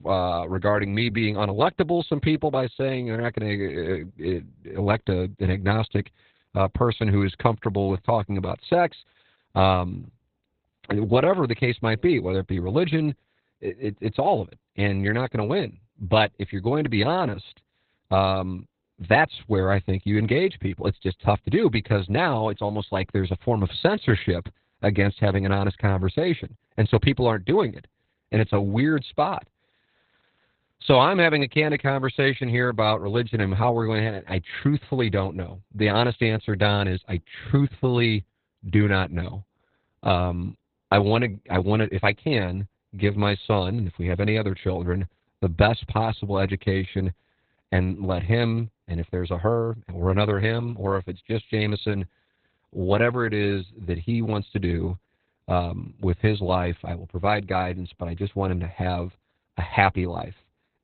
uh, regarding me being unelectable some people by saying they're not going to uh, elect a, an agnostic uh, person who is comfortable with talking about sex. Um, whatever the case might be, whether it be religion, it, it, it's all of it. And you're not going to win. But if you're going to be honest, um, that's where I think you engage people. It's just tough to do because now it's almost like there's a form of censorship against having an honest conversation. And so people aren't doing it and it's a weird spot so i'm having a candid conversation here about religion and how we're going to handle it i truthfully don't know the honest answer don is i truthfully do not know um, i want to i want to if i can give my son and if we have any other children the best possible education and let him and if there's a her or another him or if it's just jameson whatever it is that he wants to do um, with his life, I will provide guidance, but I just want him to have a happy life.